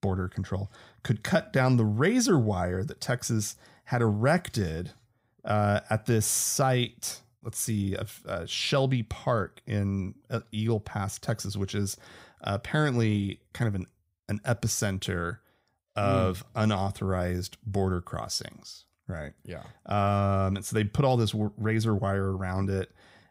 border control, could cut down the razor wire that Texas had erected uh, at this site, let's see, of uh, Shelby Park in Eagle Pass, Texas, which is uh, apparently kind of an, an epicenter. Of mm. unauthorized border crossings, right, yeah, um, and so they put all this razor wire around it